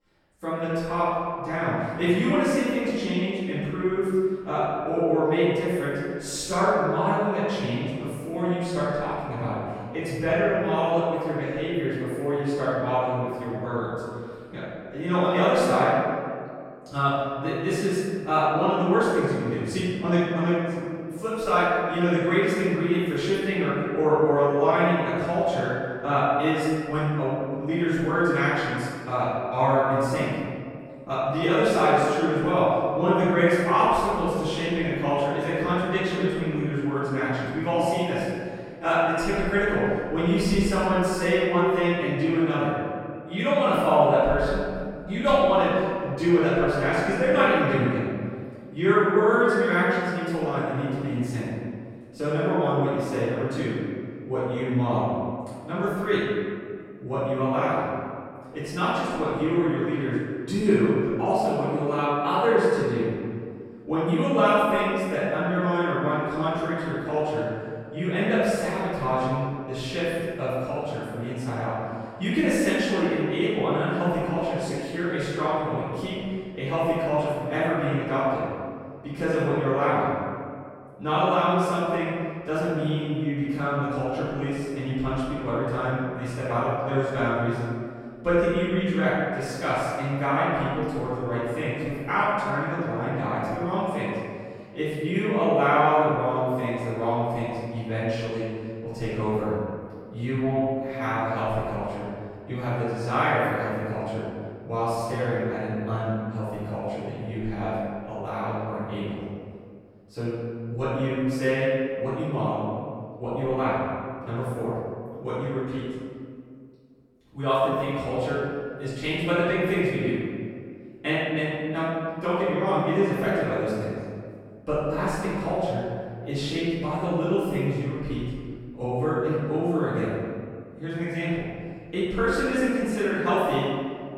from the top. Down. If you want to say things changed, improved, uh, or, or made different, start modeling that change before you start talking about it. It's better to model it with your behaviors before you start modeling with your words. You know, on the other side, uh, th- this is uh, one of the worst things you can do. See, on the, on the flip side, you know, the greatest ingredient for shifting or, or, or aligning a culture uh, is when a leader's words and actions uh, are in sync. Uh, the other side is true as well one of the greatest obstacles to shaping a culture is a contradiction between the leaders words and actions we've all seen this uh, it's hypocritical when you see someone say one thing and do another you don't want to follow that person you don't want to do what that person asks because they're not even doing it your words and your actions need to align they need to be in sync so number one what you say number two what you model number three what you allow it's not just what you or your leaders do but also what you allow others to do when you allow things that undermine or run contrary to your culture you end up sabotaging the shift of culture from the inside out you can essentially enable an unhealthy culture to secure a stronghold and keep a healthy culture from ever being adopted because of what you're allowing not allowing something doesn't mean you become the culture police and you punish people every time they step out of those boundaries but that you redirect, discuss, and guide people toward the right things without turning a blind eye to the wrong things. If you allow the wrong things, the wrong things eventually will take over. You won't have a healthy culture. You'll have the desire for a healthy culture while staring at an unhealthy culture that you have allowed or enabled. So, what you say, what you model, what you allow. Number four, what you repeat. We often think culture is changed by the big things we do. And and now don't get me wrong, it is affected by those things, but lasting culture is shaped by the little things you repeat over and over again. Here's an example. A person isn't considered healthy